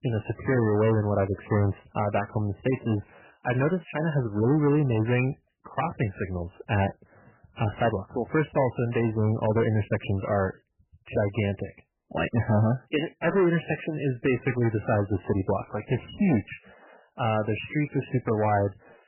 in a superior way than what I've experienced uh, back home in the states, is I've noticed China has really really amazing crossing signals at uh, sidewalks. Well, first of all, so in Beijing, all their intersections are gigantic like in every intersection is basically the size of a city block like they're huge uh, their streets are super wide